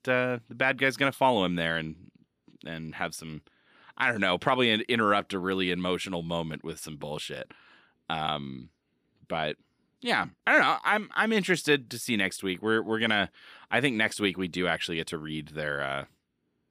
uh, the bad guy's going to follow him there and and have some, I don't know, probably an interrupt a really emotional moment with some bullshit. Um, but yeah, I don't know. I'm I'm interested to see next week. We're we're gonna, I think next week we do actually get to read their uh,